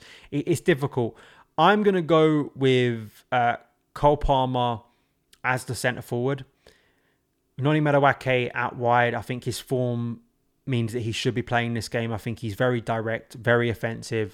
it, it's difficult i'm going to go with uh, cole palmer as the center forward noni manawake out wide i think his form Means that he should be playing this game. I think he's very direct, very offensive.